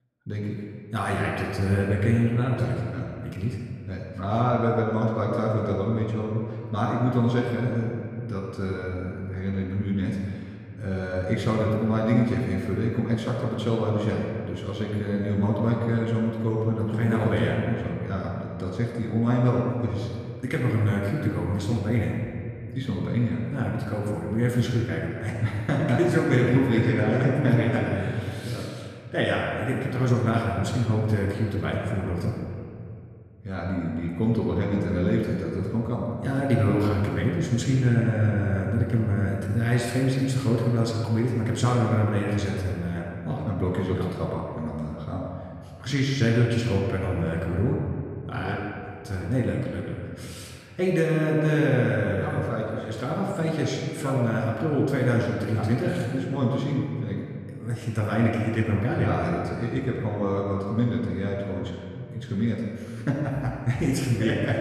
denk ik. Ja, jij hebt het uh, nee. bij Kenya gedaan, natuurlijk. Ja, ja. Ik niet. Nee. Maar bij, bij de motorbike twijfel ik daar wel een beetje over. Maar ik moet dan zeggen: uh, dat uh, herinner ik me nu net. Uh, ik zou dit online dingetje even invullen. Ik kom exact op hetzelfde uit als jij. Dus als ik uh, een nieuwe motorbike uh, zou moeten kopen, dan kom Geen ik ook LB, op één. De... Ja. Nou, ja, dat, dat zegt hij online wel. Dus. Ik heb nog een uh, Cube te kopen. Die stond op één, hè? Die stond op één, ja. Nou, heb ik te koop voor je. Moet je even in de schuur kijken op mij. Kun je zo mee nee, een, een proefritje rijden. rijden. ja. Nou ja, ja, ik, ik heb er al eens over nagedacht. Misschien hou ik de Cube erbij voor mijn dochter. Ja, die, die komt op een gegeven moment in een leeftijd dat dat gewoon kan. Ja, die wil heel graag een keer mee. Dus misschien uh, dat ik hem. Uh, hij is vreemd iets te groot. Ik heb het laatst geprobeerd, maar ik heb zadel helemaal naar beneden gezet. En, uh, oh, en blokjes op ja. de trappen en dan uh, gaan. Precies, zijwieltjes zee- erop en dan uh, kunnen we door. Ah, ah, leuk. Ah, het, uh, nee, leuk, leuk, leuk. Hé, hey, de, de. Strava feitjes, uh, Strava feitjes van ja. uh, april 2023. Ja, dit is mooi om te zien, vind ik. Dat we eindelijk een keer dicht bij elkaar liggen. Ja, ik. Het, ik heb gewoon wat geminderd en jij hebt gewoon iets gemeerd. Iets gemeerd. iets gemeerd.